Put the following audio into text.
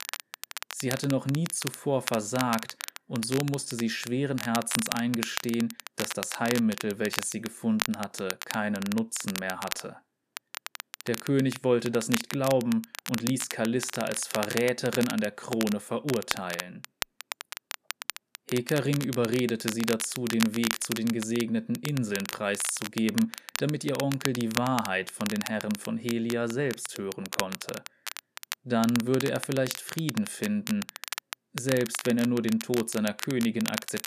Sie hatte noch nie zuvor versagt, und so musste sie schweren Herzens eingestehen, dass das Heilmittel, welches sie gefunden hatte, keinen Nutzen mehr hatte. Der König wollte das nicht glauben und ließ Callista als Verräterin an der Krone verurteilen. Hekarim überredete sie dazu, den Weg zu den gesegneten Inseln preiszugeben, damit ihr Onkel die Wahrheit von den Herren von Helia selbst hören konnte. Dann würde er vielleicht Frieden finden, selbst wenn er nur den Tod seiner Königin